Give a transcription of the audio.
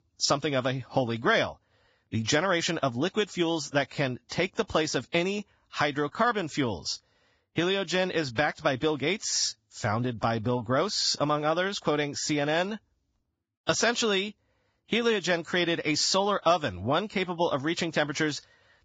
something of a holy grail the generation of liquid fuels that can take the place of any hydrocarbon fuels. Heliogen is backed by Bill Gates, founded by Bill Gross, among others, quoting CNN. Essentially, Heliogen created a solar oven, one capable of reaching temperatures.